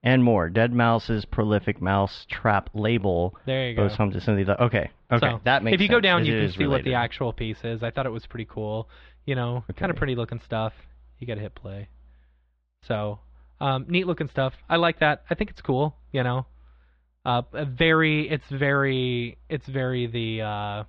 and more. Dead mouse's prolific mouse trap label. There you go. Goes home to some of the lo- okay. Okay. So okay. That makes If you sense. go down is you can see related. what the actual piece is. I thought it was pretty cool. You know, okay. kinda pretty looking stuff. You gotta hit play. So um neat looking stuff. I like that. I think it's cool, you know. Uh very it's very it's very